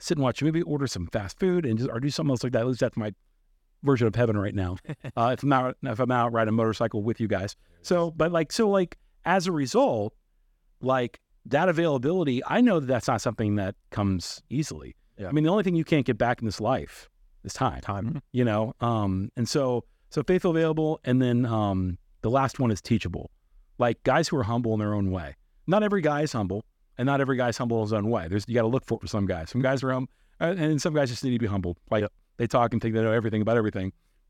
sit and watch a movie, order some fast food, and just or do something else like that. At least that's my version of heaven right now. uh, if I'm out, if I'm out, riding a motorcycle with you guys. So, but like, so like as a result, like that availability. I know that that's not something that comes easily. Yeah. I mean, the only thing you can't get back in this life, is time, time. Mm-hmm. You know, Um, and so, so faithful, available, and then um the last one is teachable. Like guys who are humble in their own way. Not every guy is humble, and not every guy is humble in his own way. There's you got to look for it for some guys. Some guys are humble, and some guys just need to be humble. Like yep. they talk and think they know everything about everything.